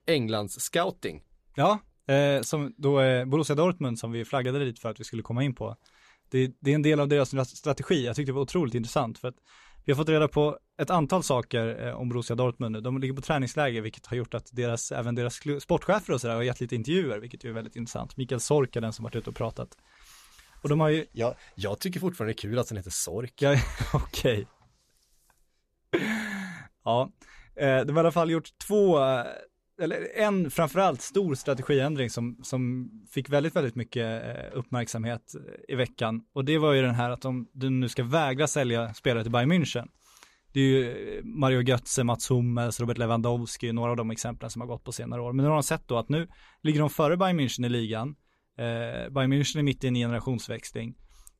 Englands scouting. Ja, eh, som då eh, Borussia Dortmund som vi flaggade lite för att vi skulle komma in på. Det är, det är en del av deras strategi. Jag tyckte det var otroligt intressant för att vi har fått reda på ett antal saker om Rosia Dortmund nu. De ligger på träningsläge vilket har gjort att deras, även deras sportchefer och sådär har gett lite intervjuer vilket ju är väldigt intressant. Mikael Sork är den som varit ute och pratat. Och de har ju... ja, jag tycker fortfarande det är kul att den heter Sork. Ja, okej. Okay. Ja, de har i alla fall gjort två eller en framförallt stor strategiändring som, som fick väldigt, väldigt mycket uppmärksamhet i veckan. Och det var ju den här att om du nu ska vägra sälja spelare till Bayern München, det är ju Mario Götze, Mats Hummels Robert Lewandowski, några av de exemplen som har gått på senare år. Men nu har de sett då att nu ligger de före Bayern München i ligan. Bayern München är mitt i en generationsväxling.